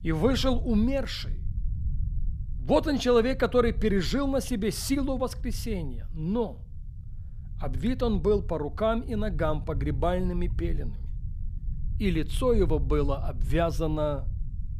«И вышел умерший. Вот он человек, который пережил на себе силу воскресения, но обвит он был по рукам и ногам погребальными пеленами, и лицо его было обвязано